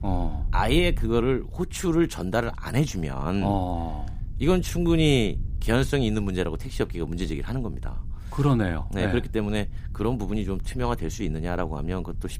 어. 아예 그거를 호출을 전달을 안 해주면 어. 이건 충분히 개연성이 있는 문제라고 택시업계가 문제제기를 하는 겁니다. 그러네요. 네, 네. 그렇기 때문에 그런 부분이 좀 투명화될 수 있느냐라고 하면 그것도